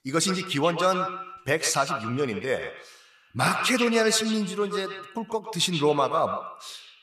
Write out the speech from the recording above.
이것이 이제 기원전 146년인데 마케도니아를 식민지로 이제 꿀꺽 드신 로마가